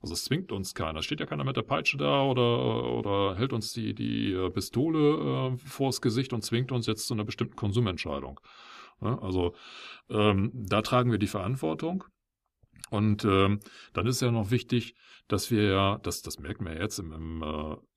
Also es zwingt uns keiner. Es steht ja keiner mit der Peitsche da oder oder hält uns die die Pistole äh, vors Gesicht und zwingt uns jetzt zu einer bestimmten Konsumentscheidung. Ja, also ähm, da tragen wir die Verantwortung. Und ähm, dann ist ja noch wichtig, dass wir ja, das, das merkt man ja jetzt im, im,